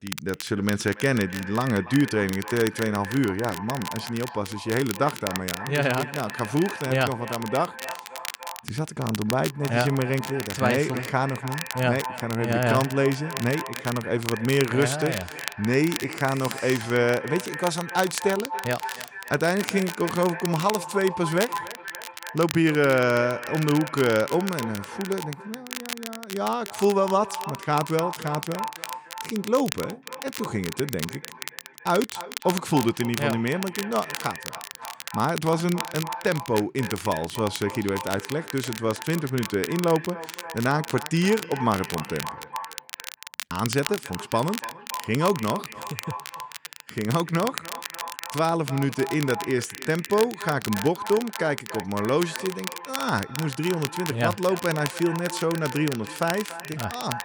die, dat zullen mensen herkennen, die lange duurtrainingen, twee, tweeënhalf uur. Ja, man, als je niet oppast, is je hele dag daarmee aan. Ja, dus ja. ik nou, ik ga vroeg, dan heb ja. ik nog wat aan mijn dag. Toen zat ik al aan het ontbijt, netjes ja. in mijn renklederen. Nee, ik, ga nog niet. Ja. Nee, ik ga nog even ja, de ja. krant lezen. Nee, ik ga nog even wat meer rusten. Ja, ja. Nee, ik ga nog even. Weet je, ik was aan het uitstellen. Ja. Uiteindelijk ging ik, ik om half twee pas weg. Loop hier uh, om de hoek uh, om en uh, voelen. Denk ik denk, nou ja, ja, ja, ik voel wel wat. Maar het gaat wel, het gaat wel. Het ging ik lopen. En toen ging het er, denk ik, uit. Of ik voelde het in ieder geval ja. niet meer. Maar ik denk, nou, het gaat wel. Maar het was een, een tempo-interval. Zoals Guido heeft uitgelegd. Dus het was 20 minuten inlopen. Daarna een kwartier op marathon-tempo. Aanzetten. Vond ik spannend. Ging ook nog. Ging ook nog. 12 minuten in dat eerste tempo. Ga ik een bocht om. Kijk ik op mijn horlogetje. Denk ik. Ah, ik moest 320 ja. watt lopen. En hij viel net zo naar